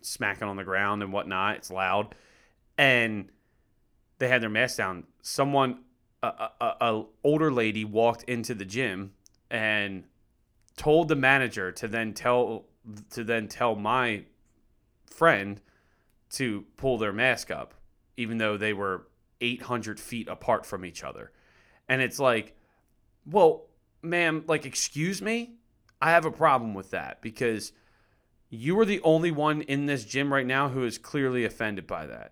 smacking on the ground and whatnot. It's loud, and they had their mask down. Someone, a, a, a older lady, walked into the gym and told the manager to then tell to then tell my friend to pull their mask up even though they were 800 feet apart from each other and it's like well ma'am like excuse me i have a problem with that because you are the only one in this gym right now who is clearly offended by that